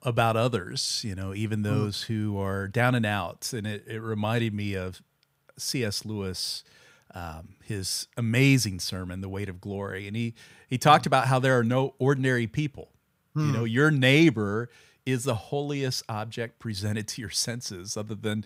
about others you know even those mm. who are down and out and it, it reminded me of cs lewis um, his amazing sermon the weight of glory and he he talked mm. about how there are no ordinary people mm. you know your neighbor is the holiest object presented to your senses other than